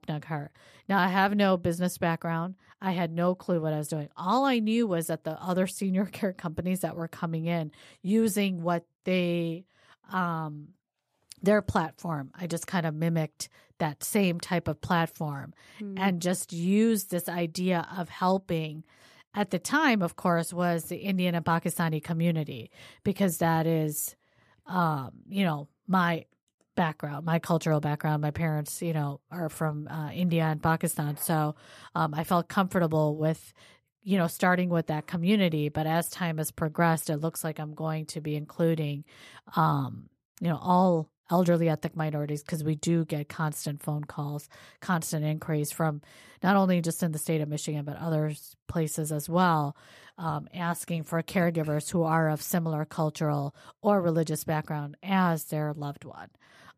Heart. Now I have no business background. I had no clue what I was doing. All I knew was that the other senior care companies that were coming in using what they um their platform, I just kind of mimicked that same type of platform mm-hmm. and just used this idea of helping at the time, of course, was the Indian and Pakistani community because that is, um, you know, my background, my cultural background. My parents, you know, are from uh, India and Pakistan. So um, I felt comfortable with, you know, starting with that community. But as time has progressed, it looks like I'm going to be including, um, you know, all. Elderly ethnic minorities, because we do get constant phone calls, constant inquiries from not only just in the state of Michigan, but other places as well, um, asking for caregivers who are of similar cultural or religious background as their loved one.